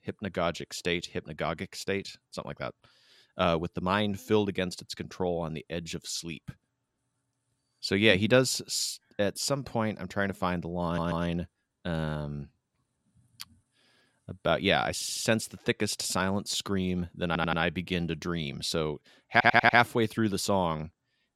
hypnagogic state hypnagogic state something like that uh, with the mind filled against its control on the edge of sleep so yeah he does at some point i'm trying to find the line um about yeah i sense the thickest silent scream then i begin to dream so halfway through the song